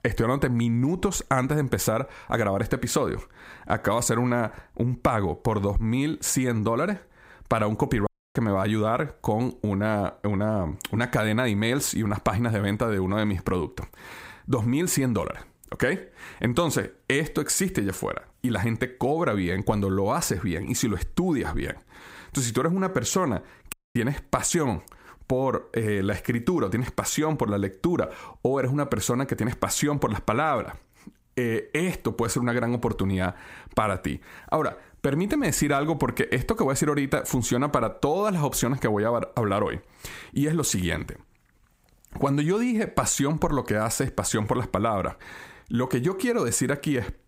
estoy hablando de minutos antes de empezar a grabar este episodio. Acabo de hacer una, un pago por 2.100 dólares para un copywriter que me va a ayudar con una, una, una cadena de emails y unas páginas de venta de uno de mis productos. 2.100 dólares. ¿Ok? Entonces, esto existe ya afuera. Y la gente cobra bien cuando lo haces bien y si lo estudias bien. Entonces, si tú eres una persona... Que tienes pasión por eh, la escritura, o tienes pasión por la lectura, o eres una persona que tienes pasión por las palabras, eh, esto puede ser una gran oportunidad para ti. Ahora, permíteme decir algo porque esto que voy a decir ahorita funciona para todas las opciones que voy a va- hablar hoy. Y es lo siguiente: cuando yo dije pasión por lo que haces, pasión por las palabras, lo que yo quiero decir aquí es